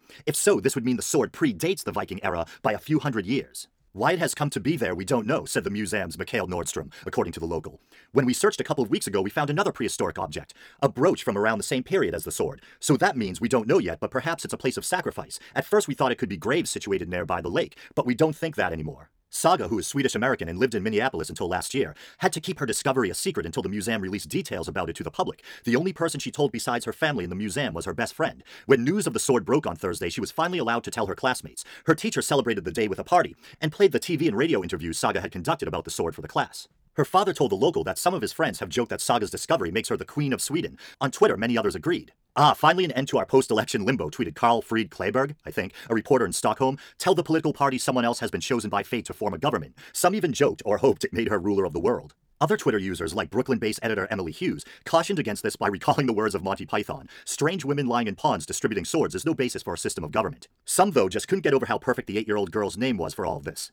If so, this would mean the sword predates the Viking era by a few hundred years. Why it has come to be there, we don't know, said the museum's Mikhail Nordstrom, according to the local. When we searched a couple of weeks ago, we found another prehistoric object. A brooch from around the same period as the sword. So that means we don't know yet, but perhaps it's a place of sacrifice. At first we thought it could be graves situated nearby the lake, but we don't think that anymore. Saga, who is Swedish American and lived in Minneapolis until last year, had to keep her discovery a secret until the museum released details about it to the public. The only person she told, besides her family in the museum, was her best friend. When news of the sword broke on Thursday, she was finally allowed to tell her classmates. Her teacher celebrated the day with a party and played the TV and radio interviews Saga had conducted about the sword for the class. Her father told the local that some of his friends have joked that Saga's discovery makes her the queen of Sweden. On Twitter, many others agreed. Ah, finally, an end to our post election limbo, tweeted Carl Fried Kleberg, I think, a reporter in Stockholm. Tell the political party someone else has been chosen by fate to form a government. Some even joked or hoped it made her ruler of the world. Other Twitter users, like Brooklyn based editor Emily Hughes, cautioned against this by recalling the words of Monty Python Strange women lying in ponds distributing swords is no basis for a system of government. Some, though, just couldn't get over how perfect the eight year old girl's name was for all of this.